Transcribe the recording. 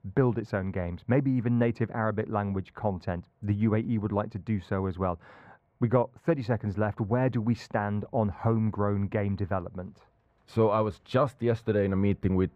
build its own games, maybe even native Arabic language content. The UAE would like to do so as well. We've got 30 seconds left. Where do we stand on homegrown game development? So I was just yesterday in a meeting with